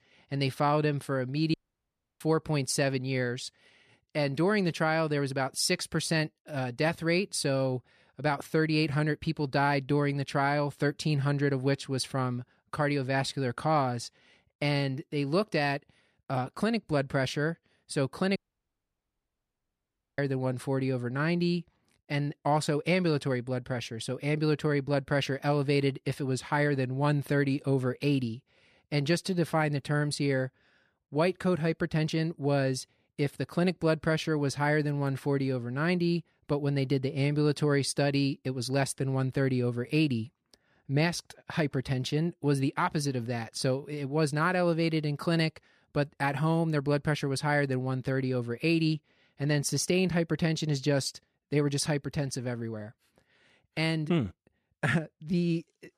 And they followed him for a median 4.7 years. And during the trial, there was about 6% uh, death rate. So, about 3,800 people died during the trial, 1,300 of which was from cardiovascular cause. And they looked at, uh, clinic blood pressure. So, clinic higher than 140 over 90. And also, ambulatory blood pressure. So, ambulatory blood pressure elevated if it was higher than 130 over 80. And just to define the terms here, white coat hypertension was if the clinic blood pressure was higher than 140 over 90, but when they did the ambulatory study, it was less than 130 over 80. Masked hypertension was the opposite of that. So, it was not elevated in clinic. But at home, their blood pressure was higher than one thirty over eighty, and then sustained hypertension is just they were just hypertensive everywhere. And hmm. the